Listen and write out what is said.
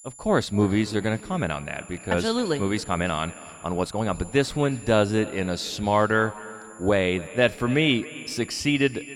Of course, movies are going to comment on that because Absolutely. movies comment on on what's going on, but this one does it in a smarter way that for me succeeded